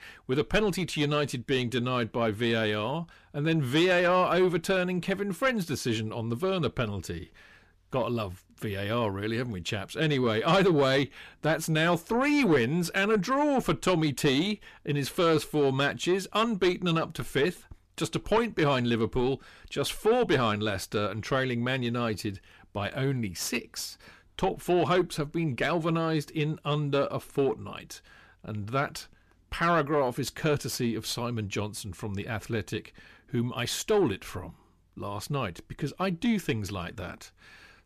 with a penalty to United being denied by VAR, and then VAR overturning Kevin Friend's decision on the Werner penalty. Gotta love VAR, really, haven't we, chaps? Anyway, either way, that's now three wins and a draw for Tommy T in his first four matches, unbeaten and up to fifth. Just a point behind Liverpool, just four behind Leicester, and trailing Man United by only six. Top four hopes have been galvanised in under a fortnight. And that paragraph is courtesy of Simon Johnson from The Athletic, whom I stole it from last night, because I do things like that.